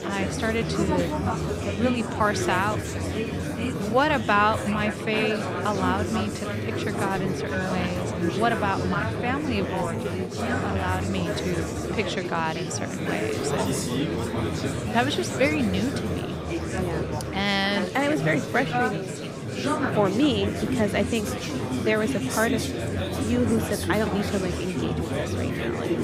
I started to really parse out what about my faith allowed me to picture God in certain ways and what about my family of origin allowed me to picture God in certain ways and that was just very new to me. Yeah. And and it was very frustrating for me because I think there was a part of you who said I don't need to like engage with this right now like